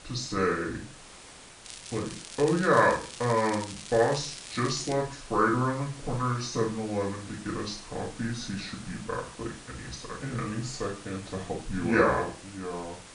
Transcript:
to say like, oh yeah, um, boss just left right around the corner of seven eleven to get us coffees. He should be back like any second. Any second to help you yeah. out. Yeah.